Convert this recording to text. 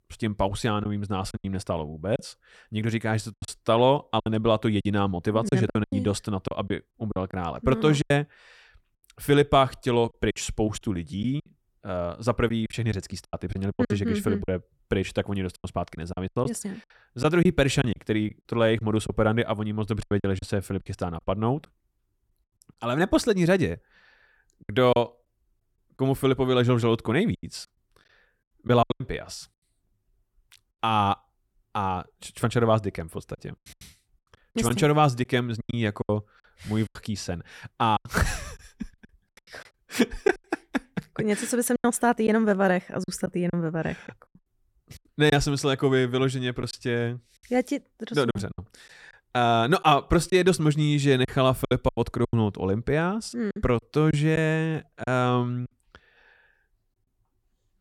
s tím pausiánovým znásilněním nestalo vůbec. Někdo říká, že se to, to stalo, ale nebyla to jediná motivace, Nebo že to není mě. dost na to, aby umrl krále. Protože no. Filipa chtělo pryč spoustu lidí. Uh, za prvý všechny řecké státy, protože měli pocit, mm-hmm. že když Filip bude pryč, tak oni dostanou zpátky nezávislost. Jasně. Za druhý Peršani, který tohle jejich modus operandi, a oni moc dobře věděli, že se Filip chystá napadnout. Ale v neposlední řadě, kdo komu Filipovi ležel v žaludku nejvíc, byla Olympias a, a č- čvančarová s dikem v podstatě. Čvančarová s dikem zní jako můj vlhký sen. A... něco, co by se mělo stát jenom ve varech a zůstat jenom ve varech. Jako. Ne, já jsem myslel, jako by vyloženě prostě... Já ti dostum. No, dobře, no. Uh, no. a prostě je dost možný, že nechala Filipa odkrouhnout Olympias, hmm. protože um